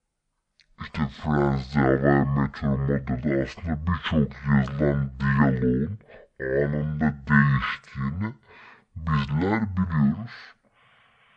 İşte Friends'de, Havaya Metro Mother'da aslında birçok yazılan diyaloğun anında değiştiğini bizler biliyoruz.